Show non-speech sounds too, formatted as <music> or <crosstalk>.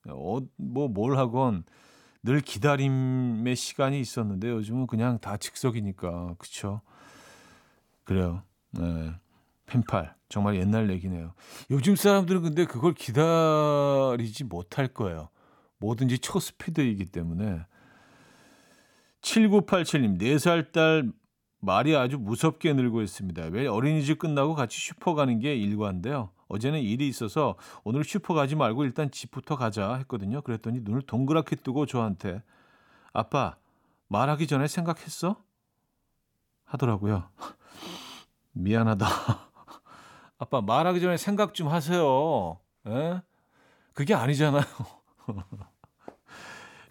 어, 뭐, 뭘 하건 늘 기다림의 시간이 있었는데 요즘은 그냥 다 즉석이니까. 그렇죠 그래요. 펜팔. 네. 정말 옛날 얘기네요. 요즘 사람들은 근데 그걸 기다리지 못할 거예요. 뭐든지 초스피드이기 때문에. 7987님, 4살 딸 말이 아주 무섭게 늘고 있습니다. 왜 어린이집 끝나고 같이 슈퍼 가는 게 일관데요. 어제는 일이 있어서 오늘 슈퍼 가지 말고 일단 집부터 가자 했거든요. 그랬더니 눈을 동그랗게 뜨고 저한테, 아빠, 말하기 전에 생각했어? 하더라고요. 미안하다. 아빠, 말하기 전에 생각 좀 하세요. 에? 그게 아니잖아요. <laughs>